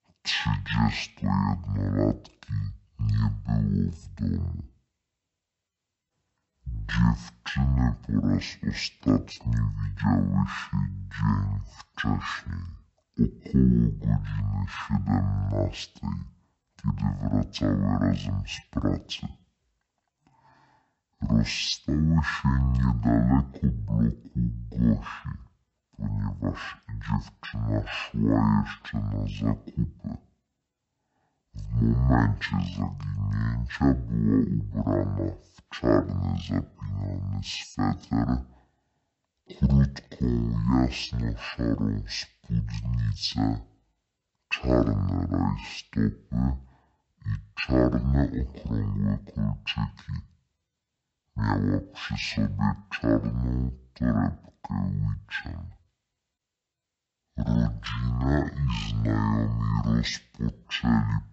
Trzydziestojednolatki nie było w domu. Dziewczyny po raz ostatni widziały się dzień wcześniej, około godziny 17, kiedy wracały razem z pracy. Rozstały się niedaleko bloku Gosi, ponieważ dziewczyna szła jeszcze na zakupy. W momencie zaginięcia była ubrana w czarny zapinany sweter, krótką jasno-szarą spódnicę, czarne rajstopy i czarne okrągłe kolczyki. Miała przy sobie czarną torebkę Wichen. Rodzina i znajomi rozpoczęli